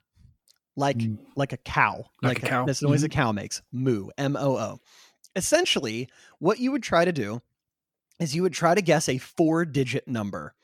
Like mm. like a cow. Like a cow. That's the mm. noise a cow makes. Moo. M-O-O. Essentially, what you would try to do is you would try to guess a four-digit number.